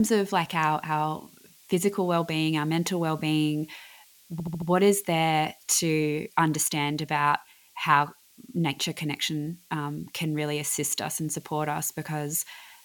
of like our our physical well-being, our mental well-being, what is there to understand about how nature connection um, can really assist us and support us? Because